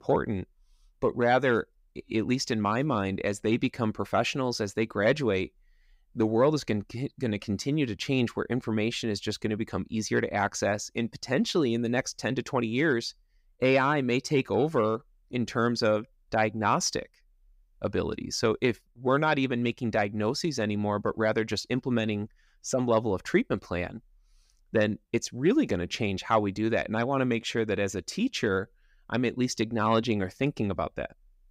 but rather, at least in my mind, as they become professionals, as they graduate, the world is gonna to continue to change where information is just gonna become easier to access. And potentially in the next 10 to 20 years, ai may take over in terms of diagnostic abilities. so if we're not even making diagnoses anymore, but rather just implementing some level of treatment plan, then it's really going to change how we do that. and i want to make sure that as a teacher, i'm at least acknowledging or thinking about that.